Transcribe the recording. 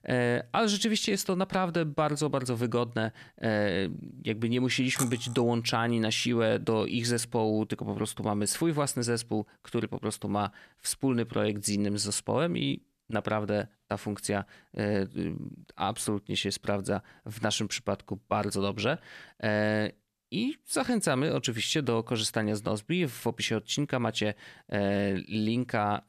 Ale rzeczywiście jest to naprawdę bardzo bardzo wygodne. Jakby nie musieliśmy być dołączani na siłę do ich zespołu, tylko po prostu mamy swój własny zespół, który po prostu ma wspólny projekt z innym zespołem i Naprawdę ta funkcja absolutnie się sprawdza w naszym przypadku bardzo dobrze. I zachęcamy oczywiście do korzystania z Nozbi. W opisie odcinka macie linka,